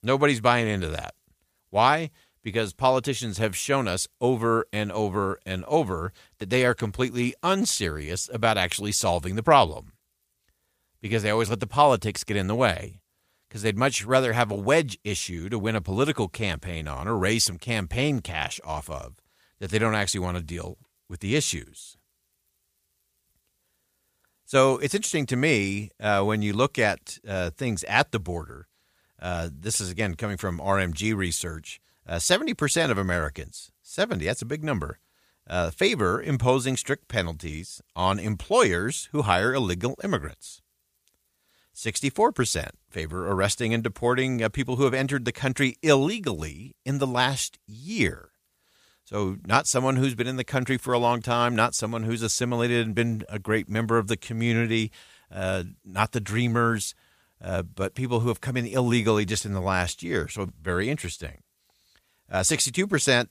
Nobody's buying into that. Why? Because politicians have shown us over and over and over that they are completely unserious about actually solving the problem. Because they always let the politics get in the way. Because they'd much rather have a wedge issue to win a political campaign on or raise some campaign cash off of that they don't actually want to deal with. With the issues. So it's interesting to me uh, when you look at uh, things at the border. uh, This is again coming from RMG research. uh, 70% of Americans, 70, that's a big number, uh, favor imposing strict penalties on employers who hire illegal immigrants. 64% favor arresting and deporting uh, people who have entered the country illegally in the last year. So, not someone who's been in the country for a long time, not someone who's assimilated and been a great member of the community, uh, not the dreamers, uh, but people who have come in illegally just in the last year. So, very interesting. Uh, 62% uh,